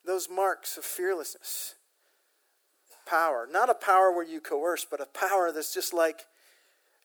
Those marks of fearlessness power, not a power where you coerce, but a power that 's just like